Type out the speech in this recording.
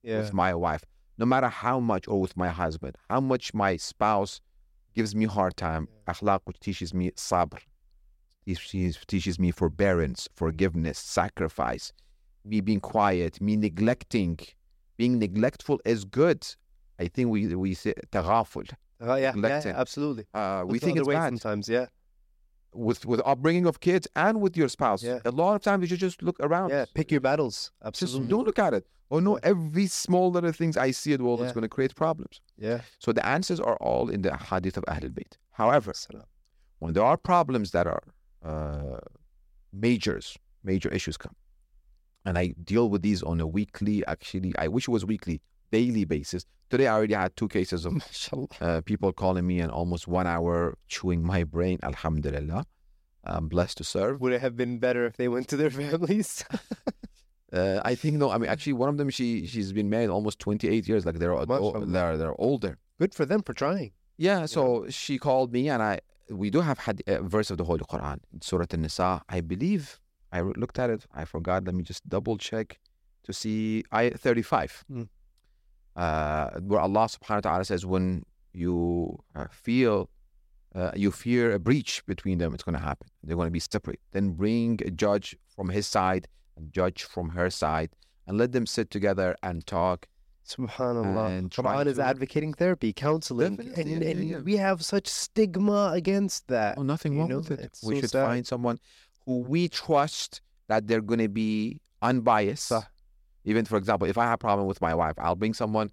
yeah. with my wife, no matter how much, or oh, with my husband, how much my spouse gives me hard time, yeah. akhlaq which teaches me sabr. She teaches me forbearance, forgiveness, sacrifice. Me being quiet, me neglecting, being neglectful is good. I think we we say Oh uh, Yeah, neglecting yeah, absolutely. Uh, we a think it's way bad sometimes. Yeah, with with upbringing of kids and with your spouse. Yeah. a lot of times you just look around. Yeah, pick your battles. Absolutely. Just don't look at it. Oh no, yeah. every small little things I see in the world yeah. is going to create problems. Yeah. So the answers are all in the hadith of Ahlul Bayt. However, when there are problems that are uh majors major issues come and i deal with these on a weekly actually i wish it was weekly daily basis today i already had two cases of uh, people calling me and almost one hour chewing my brain alhamdulillah i'm blessed to serve would it have been better if they went to their families uh, i think no i mean actually one of them she she's been married almost 28 years like they're a, they're, they're older good for them for trying yeah so yeah. she called me and i we do have had a verse of the holy quran surah al-nisa i believe i looked at it i forgot let me just double check to see i-35 mm. uh, where allah subhanahu wa ta'ala says when you uh, feel uh, you fear a breach between them it's going to happen they're going to be separate then bring a judge from his side and judge from her side and let them sit together and talk Subhanallah. And try is advocating it. therapy, counseling. Definitely. And, and yeah, yeah, yeah. we have such stigma against that. Oh, nothing you wrong know? with it. It's we so should sad. find someone who we trust that they're going to be unbiased. Bah. Even, for example, if I have a problem with my wife, I'll bring someone